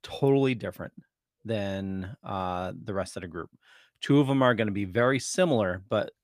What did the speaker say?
totally different than uh the rest of the group two of them are gonna be very similar but